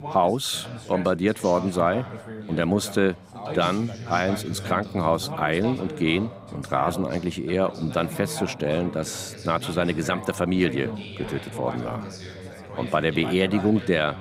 Haus bombardiert worden sei und er musste dann eins ins Krankenhaus eilen und gehen und rasen eigentlich eher, um dann festzustellen, dass nahezu seine gesamte Familie getötet worden war. Und bei der Beerdigung der